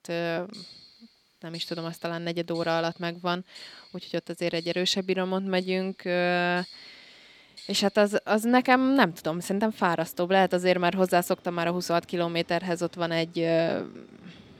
nem is tudom, azt talán negyed óra alatt megvan, úgyhogy ott azért egy erősebb iramot megyünk, és hát az, az, nekem, nem tudom, szerintem fárasztóbb lehet azért, mert hozzászoktam már a 26 kilométerhez, ott van egy,